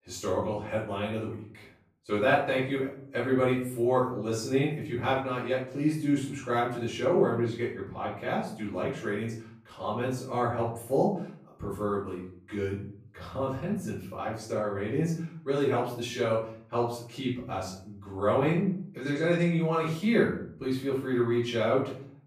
historical headline of the week. So, with that, thank you everybody for listening. If you have not yet, please do subscribe to the show wherever you get your podcasts. Do likes, ratings, comments are helpful, preferably good comments and five star ratings. Really helps the show, helps keep us growing. If there's anything you want to hear, please feel free to reach out.